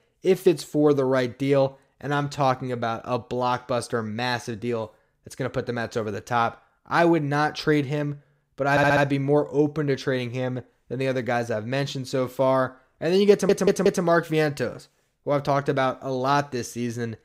if it's for the right deal. And I'm talking about a blockbuster, massive deal that's going to put the Mets over the top. I would not trade him, but I'd be more open to trading him than the other guys I've mentioned so far. And then you get to Mark Vientos, who I've talked about a lot this season